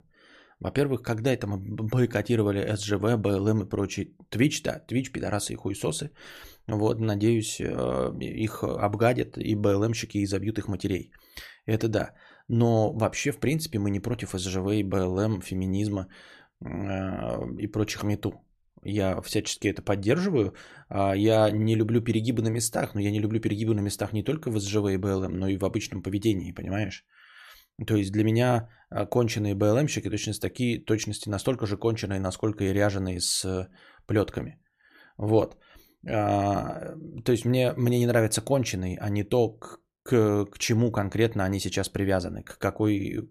Во-первых, когда это мы бойкотировали СЖВ, БЛМ и прочие Твич, да, Твич, пидорасы и хуйсосы, вот, надеюсь, их обгадят и БЛМщики и забьют их матерей. Это да. Но вообще, в принципе, мы не против СЖВ и БЛМ, феминизма и прочих мету. Я всячески это поддерживаю. Я не люблю перегибы на местах, но я не люблю перегибы на местах не только в СЖВ и БЛМ, но и в обычном поведении, понимаешь? То есть для меня конченые БЛМщики точно такие точности настолько же конченые, насколько и ряженые с плетками. Вот. А, то есть мне, мне не нравится конченый, а не то, к, к, к чему конкретно они сейчас привязаны, к, какой